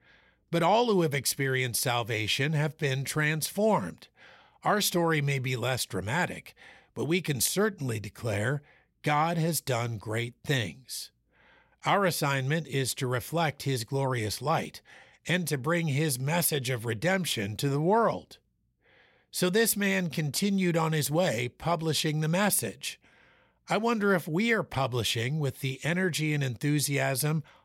But all who have experienced salvation have been transformed. Our story may be less dramatic, but we can certainly declare God has done great things. Our assignment is to reflect his glorious light and to bring his message of redemption to the world so this man continued on his way publishing the message i wonder if we are publishing with the energy and enthusiasm